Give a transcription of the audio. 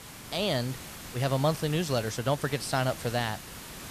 and we have a monthly newsletter. So don't forget to sign up for that.